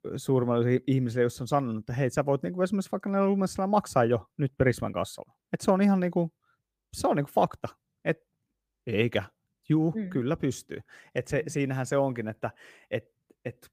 suurimmalle ihmisille on sanonut, että hei, sä voit esimerkiksi vaikka näillä maksaa jo nyt perisvan kassalla. Et se on ihan niinku, se on niinku fakta. Et, eikä. Juh, kyllä pystyy. Et se, siinähän se onkin, että, että et